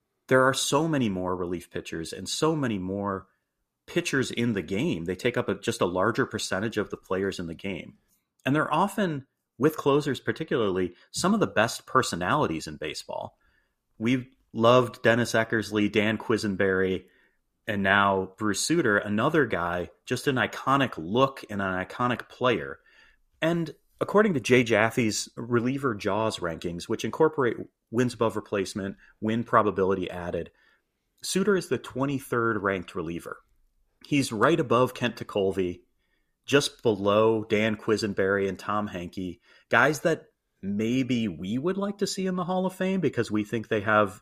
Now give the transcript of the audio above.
there are so many more relief pitchers and so many more pitchers in the game. They take up a, just a larger percentage of the players in the game. And they're often with closers, particularly some of the best personalities in baseball. We've Loved Dennis Eckersley, Dan Quisenberry, and now Bruce Souter, another guy, just an iconic look and an iconic player. And according to Jay Jaffe's reliever Jaws rankings, which incorporate wins above replacement, win probability added, Souter is the 23rd ranked reliever. He's right above Kent Tekulve, just below Dan Quisenberry and Tom Hankey, guys that maybe we would like to see in the hall of fame because we think they have